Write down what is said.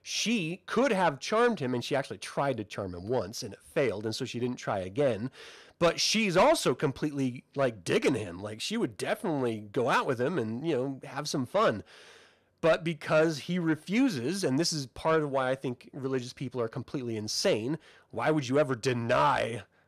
She could have charmed him, and she actually tried to charm him once, and it failed, and so she didn't try again. But she's also completely like digging him. Like she would definitely go out with him and, you know, have some fun. But because he refuses, and this is part of why I think religious people are completely insane. Why would you ever deny